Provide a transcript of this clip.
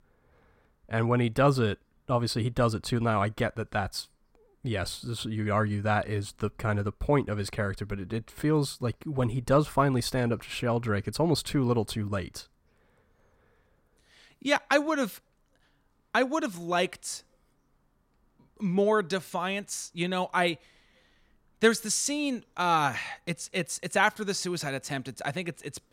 and when he does it obviously he does it too now i get that that's yes this, you argue that is the kind of the point of his character but it, it feels like when he does finally stand up to sheldrake it's almost too little too late yeah i would have i would have liked more defiance you know i there's the scene uh it's it's it's after the suicide attempt it's i think it's it's